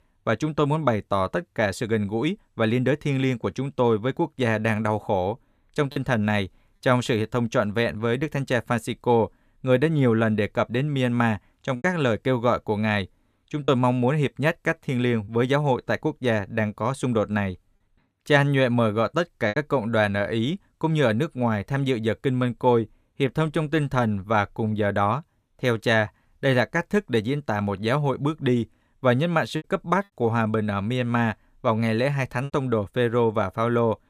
và chúng tôi muốn bày tỏ tất cả sự gần gũi và liên đới thiêng liêng của chúng tôi với quốc gia đang đau khổ. Trong tinh thần này, trong sự hiệp thông trọn vẹn với Đức Thánh Cha Francisco, người đã nhiều lần đề cập đến Myanmar trong các lời kêu gọi của Ngài, chúng tôi mong muốn hiệp nhất các thiêng liêng với giáo hội tại quốc gia đang có xung đột này. Cha Anh Nhuệ mời gọi tất cả các cộng đoàn ở Ý, cũng như ở nước ngoài tham dự giờ kinh mân côi Hiệp thông trong tinh thần và cùng giờ đó, theo cha, đây là cách thức để diễn tả một giáo hội bước đi và nhấn mạnh sự cấp bách của hòa bình ở Myanmar vào ngày lễ hai thánh Tông đồ Phaero và Phaolô